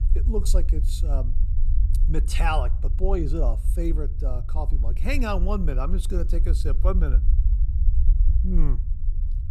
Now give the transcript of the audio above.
it looks like it's um, metallic. But boy, is it a favorite uh, coffee mug! Hang on one minute. I'm just going to take a sip. One minute. Hmm,